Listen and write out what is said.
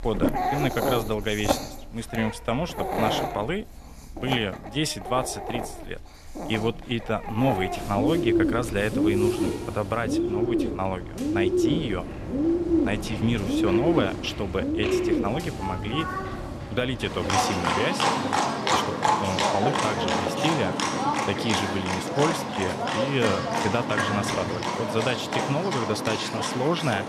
вот именно как раз долговечность. Мы стремимся к тому, чтобы наши полы, были 10, 20, 30 лет. И вот это новые технологии как раз для этого и нужны. Подобрать новую технологию, найти ее, найти в миру все новое, чтобы эти технологии помогли удалить эту агрессивную грязь, и чтобы полы также блестели, такие же были не скользкие, и всегда также нас радовали. Вот задача технологов достаточно сложная,